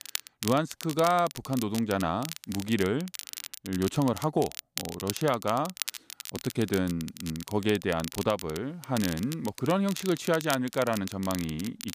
루안스크가 북한 노동자나 무기를 요청을 하고 러시아가 어떻게든 거기에 대한 보답을 하는 뭐 그런 형식을 취하지 않을까라는 전망이